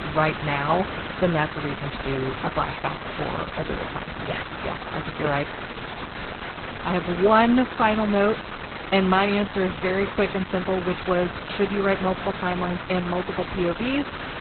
right now, then that's a reason to do a flashback or a dual timeline. Yeah. Yeah. I think you're yeah. right. Yeah. I have one final note. And my answer is very quick and simple, which was should you write multiple timelines and multiple POVs?